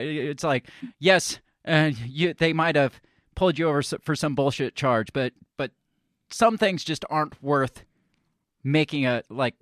It's like yes, and you, they might have pulled you over for some bullshit charge, but but some things just aren't worth making a like